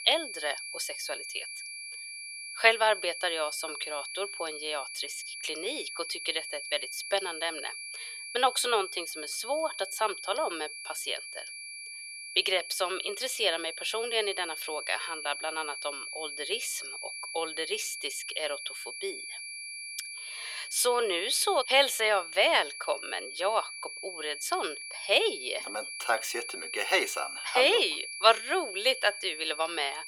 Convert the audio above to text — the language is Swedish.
äldre och sexualitet. Själv arbetar jag som kurator på en geriatrisk klinik och tycker detta är ett väldigt spännande ämne. Men också någonting som är svårt att samtala om med patienter. Begrepp som intresserar mig personligen i denna fråga handlar bland annat om ålderism och ålderistisk erotofobi. Så nu så hälsar jag välkommen, Jakob Oredsson. Hej! Ja, men, tack så jättemycket. Hejsan! Hej! Hallå. Vad roligt att du ville vara med